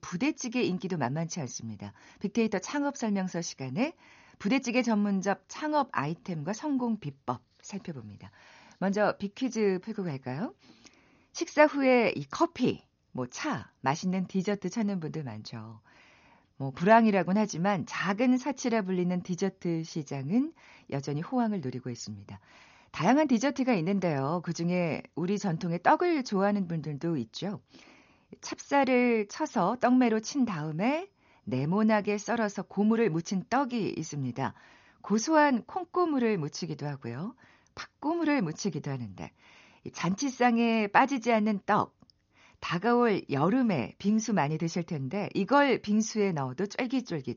부대찌개 인기도 만만치 않습니다. 빅데이터 창업 설명서 시간에 부대찌개 전문점 창업 아이템과 성공 비법 살펴봅니다. 먼저 빅퀴즈 풀고 갈까요? 식사 후에 이 커피, 뭐 차, 맛있는 디저트 찾는 분들 많죠. 뭐 불황이라고 하지만 작은 사치라 불리는 디저트 시장은 여전히 호황을 누리고 있습니다. 다양한 디저트가 있는데요. 그 중에 우리 전통의 떡을 좋아하는 분들도 있죠. 찹쌀을 쳐서 떡메로친 다음에 네모나게 썰어서 고물을 묻힌 떡이 있습니다. 고소한 콩고물을 묻히기도 하고요. 팥고물을 묻히기도 하는데, 잔치상에 빠지지 않는 떡. 다가올 여름에 빙수 많이 드실 텐데, 이걸 빙수에 넣어도